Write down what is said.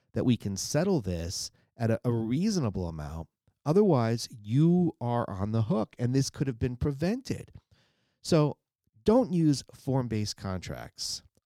that we can settle this at a, a reasonable amount. Otherwise, you are on the hook and this could have been prevented. So, don't use form based contracts